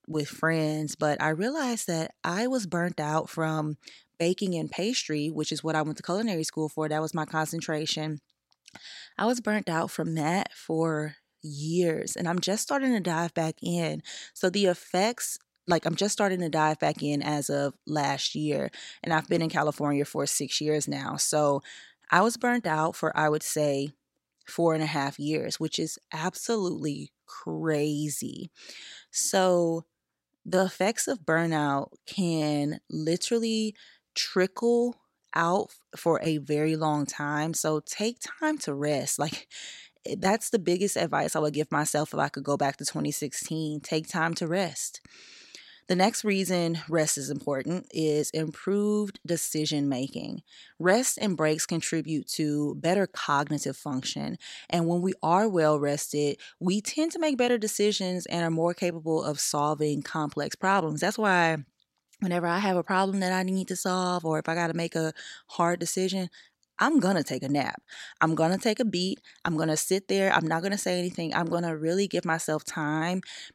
with friends, but I realized that I was burnt out from baking and pastry, which is what I went to culinary school for. That was my concentration. I was burnt out from that for years and i'm just starting to dive back in so the effects like i'm just starting to dive back in as of last year and i've been in california for six years now so i was burnt out for i would say four and a half years which is absolutely crazy so the effects of burnout can literally trickle out for a very long time so take time to rest like that's the biggest advice I would give myself if I could go back to 2016. Take time to rest. The next reason rest is important is improved decision making. Rest and breaks contribute to better cognitive function. And when we are well rested, we tend to make better decisions and are more capable of solving complex problems. That's why, whenever I have a problem that I need to solve, or if I gotta make a hard decision, I'm gonna take a nap. I'm gonna take a beat. I'm gonna sit there. I'm not gonna say anything. I'm gonna really give myself time